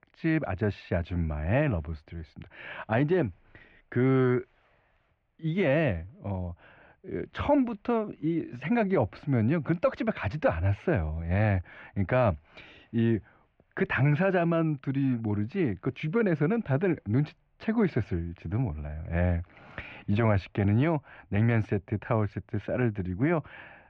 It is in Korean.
아저씨 아줌마의 러브스 토리었습니다아 이제 그 이게 어 처음부터 이 생각이 없으면요. 그 떡집에 가지도 않았어요. 예. 그러니까 이그 당사자만 둘이 모르지. 그 주변에서는 다들 눈치 최고 있었을지도 몰라요. 예. 이정화 씨께는요, 냉면 세트, 타월 세트, 쌀을 드리고요, 어,